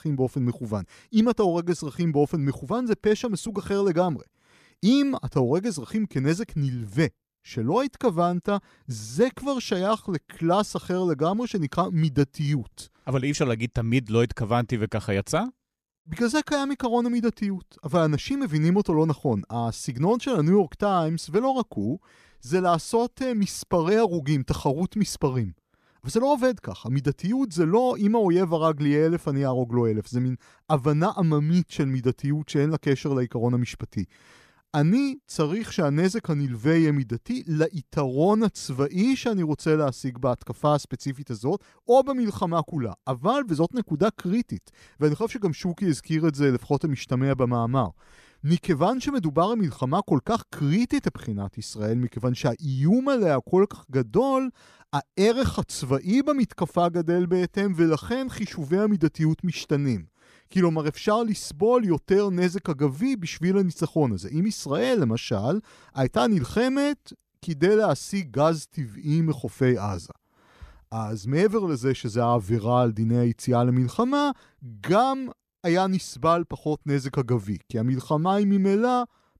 באופן מכוון. אם אתה הורג אזרחים באופן מכוון, זה פשע מסוג אחר לגמרי. אם אתה הורג אזרחים כנזק נלווה, שלא התכוונת, זה כבר שייך לקלאס אחר לגמרי שנקרא מידתיות. אבל אי אפשר להגיד תמיד לא התכוונתי וככה יצא? בגלל זה קיים עקרון המידתיות, אבל אנשים מבינים אותו לא נכון. הסגנון של הניו יורק טיימס, ולא רק הוא, זה לעשות uh, מספרי הרוגים, תחרות מספרים. אבל זה לא עובד כך, המידתיות זה לא אם האויב הרג לי אלף אני אהרוג לו אלף. זה מין הבנה עממית של מידתיות שאין לה קשר לעיקרון המשפטי. אני צריך שהנזק הנלווה יהיה מידתי ליתרון הצבאי שאני רוצה להשיג בהתקפה הספציפית הזאת או במלחמה כולה אבל, וזאת נקודה קריטית ואני חושב שגם שוקי הזכיר את זה לפחות המשתמע במאמר מכיוון שמדובר במלחמה כל כך קריטית מבחינת ישראל, מכיוון שהאיום עליה כל כך גדול הערך הצבאי במתקפה גדל בהתאם ולכן חישובי המידתיות משתנים כלומר, אפשר לסבול יותר נזק אגבי בשביל הניצחון הזה. אם ישראל, למשל, הייתה נלחמת כדי להשיג גז טבעי מחופי עזה. אז מעבר לזה שזו העבירה על דיני היציאה למלחמה, גם היה נסבל פחות נזק אגבי, כי המלחמה היא ממילא